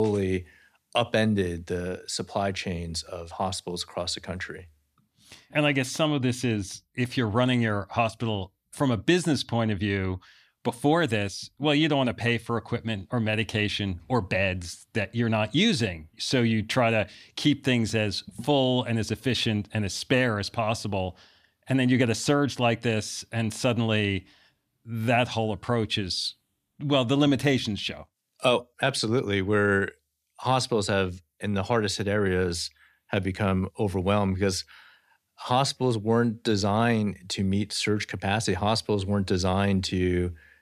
upended the supply chains of hospitals across the country. And I guess some of this is if you're running your hospital from a business point of view, before this, well, you don't want to pay for equipment or medication or beds that you're not using. So you try to keep things as full and as efficient and as spare as possible and then you get a surge like this and suddenly that whole approach is well the limitations show oh absolutely where hospitals have in the hardest hit areas have become overwhelmed because hospitals weren't designed to meet surge capacity hospitals weren't designed to